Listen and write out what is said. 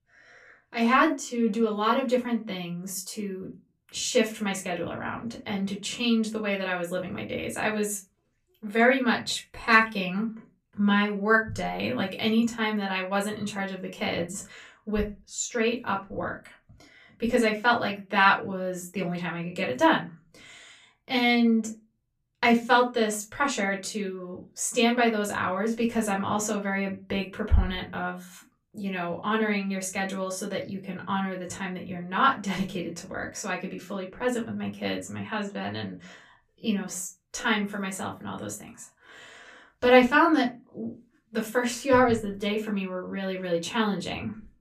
I had to do a lot of different things to shift my schedule around and to change the way that I was living my days. I was very much packing my work day, like any time that I wasn't in charge of the kids, with straight up work because I felt like that was the only time I could get it done. And i felt this pressure to stand by those hours because i'm also very a very big proponent of you know honoring your schedule so that you can honor the time that you're not dedicated to work so i could be fully present with my kids and my husband and you know time for myself and all those things but i found that the first few hours of the day for me were really really challenging